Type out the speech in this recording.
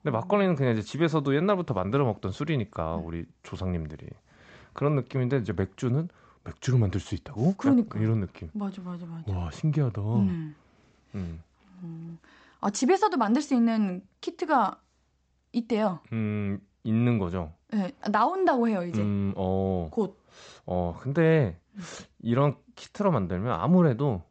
어. 막걸리는 그냥 이제 집에서도 옛날부터 만들어 먹던 술이니까 네. 우리 조상님들이. 그런 느낌인데, 이제 맥주는 맥주로 만들 수 있다고? 그러니까. 이런 느낌. 맞아, 맞아, 맞아. 와, 신기하다. 네. 음. 음. 아, 집에서도 만들 수 있는 키트가 있대요. 음, 있는 거죠. 네, 아, 나온다고 해요, 이제. 음, 어. 곧. 어, 근데 이런 키트로 만들면 아무래도